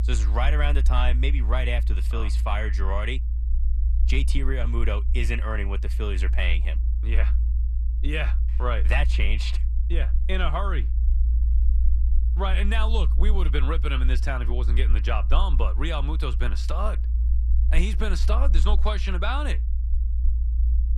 So this is right around the time, maybe right after the Phillies uh-huh. fired Girardi. JT RealMuto isn't earning what the Phillies are paying him. Yeah. Yeah, right. That changed. Yeah. In a hurry. Right, and now look, we would have been ripping him in this town if he wasn't getting the job done, but Riel Muto's been a stud. And he's been a stud, there's no question about it.